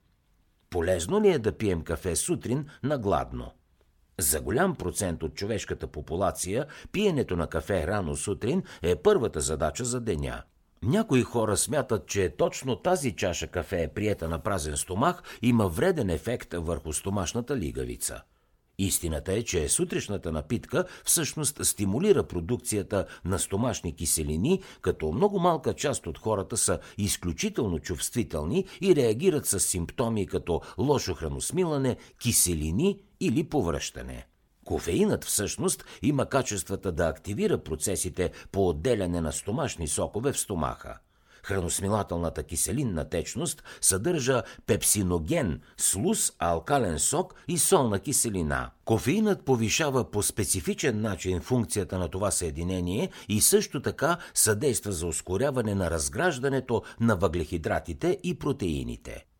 Полезно ли е да пием кафе сутрин на гладно? За голям процент от човешката популация пиенето на кафе рано сутрин е първата задача за деня. Някои хора смятат, че точно тази чаша кафе приета на празен стомах има вреден ефект върху стомашната лигавица. Истината е, че сутрешната напитка всъщност стимулира продукцията на стомашни киселини, като много малка част от хората са изключително чувствителни и реагират с симптоми като лошо храносмилане, киселини или повръщане. Кофеинът всъщност има качествата да активира процесите по отделяне на стомашни сокове в стомаха храносмилателната киселинна течност съдържа пепсиноген, слус, алкален сок и солна киселина. Кофеинът повишава по специфичен начин функцията на това съединение и също така съдейства за ускоряване на разграждането на въглехидратите и протеините.